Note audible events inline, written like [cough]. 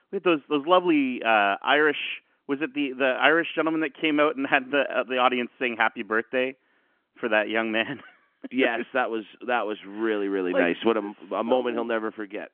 with those those lovely uh, irish was it the, the irish gentleman that came out and had the uh, the audience sing happy birthday for that young man [laughs] yes that was that was really really like, nice what a, a so... moment he'll never forget